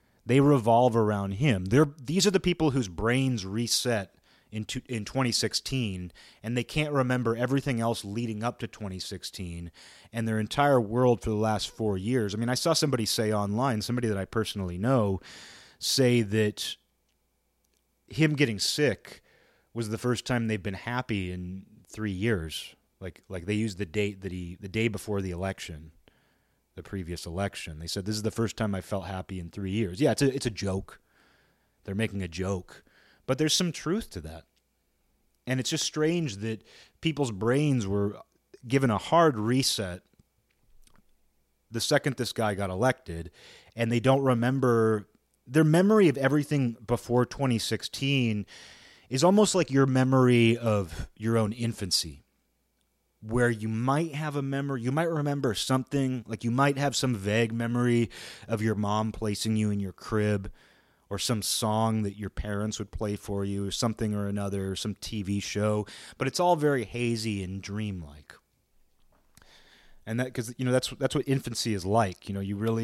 They revolve around him. They're, these are the people whose brains reset in 2016 and they can't remember everything else leading up to 2016 and their entire world for the last four years i mean i saw somebody say online somebody that i personally know say that him getting sick was the first time they've been happy in three years like like they used the date that he the day before the election the previous election they said this is the first time i felt happy in three years yeah it's a, it's a joke they're making a joke but there's some truth to that. And it's just strange that people's brains were given a hard reset the second this guy got elected. And they don't remember. Their memory of everything before 2016 is almost like your memory of your own infancy, where you might have a memory, you might remember something, like you might have some vague memory of your mom placing you in your crib. Or some song that your parents would play for you, or something or another, or some TV show. But it's all very hazy and dreamlike, and that because you know that's that's what infancy is like. You know, you